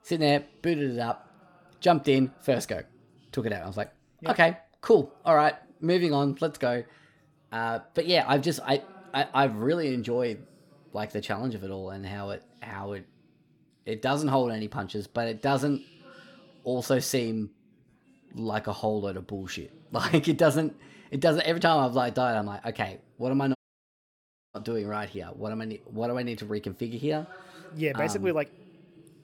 sitting there booted it up jumped in first go took it out I was like yep. okay cool all right moving on let's go uh but yeah I've just I, I I've really enjoyed like the challenge of it all and how it how it it doesn't hold any punches, but it doesn't also seem like a whole load of bullshit. Like it doesn't, it doesn't. Every time I've like died, I'm like, okay, what am I not doing right here? What am I? Ne- what do I need to reconfigure here? Yeah, basically, um, like